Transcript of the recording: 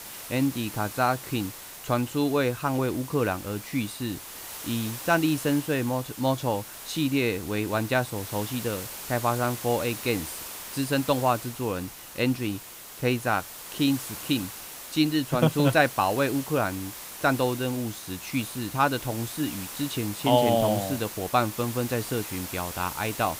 Andy Kazakin 传出为捍卫乌克兰而去世。以《战力深邃》m o t o m o t o 系列为玩家所熟悉的开发商 For A Games 资深动画制作人 Andrew Kazakin 今日传出在保卫乌克兰 。战斗任务时去世，他的同事与之前先前同事的伙伴纷纷在社群表达哀悼